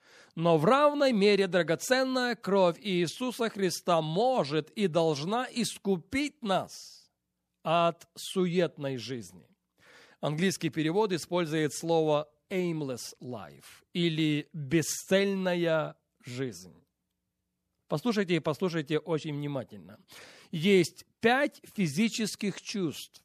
Но в равной мере драгоценная кровь Иисуса Христа может и должна искупить нас от суетной жизни. Английский перевод использует слово ⁇ aimless life ⁇ или ⁇ бесцельная жизнь ⁇ Послушайте и послушайте очень внимательно. Есть пять физических чувств,